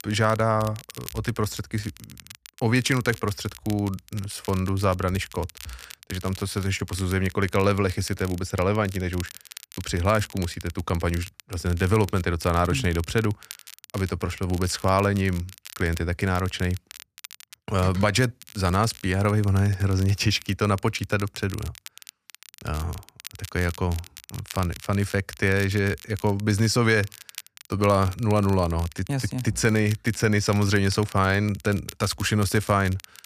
žádá o ty prostředky... O většinu tak prostředků z fondu zábrany škod. Takže tam to se ještě posuzuje v několika levelech, jestli to je vůbec relevantní. Takže už tu přihlášku musíte, tu kampaň už, vlastně development je docela náročný hmm. dopředu, aby to prošlo vůbec schválením, klient je taky náročný. Uh, budget za nás, PR, je hrozně těžký to napočítat dopředu. Jo. Uh, takový jako funny effect je, že jako v biznisově to byla 0-0, no. Ty, ty, ty, ceny, ty ceny samozřejmě jsou fajn, ten, ta zkušenost je fajn,